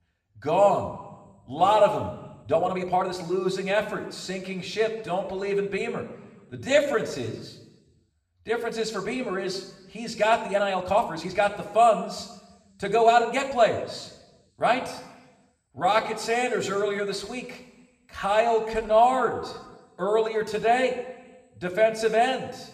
gone. A lot of them don't want to be a part of this losing effort, sinking ship. Don't believe in Beamer. The difference is. Difference is for Beamer is he's got the NIL coffers. He's got the funds to go out and get players, right? Rocket Sanders earlier this week. Kyle Kennard earlier today. Defensive end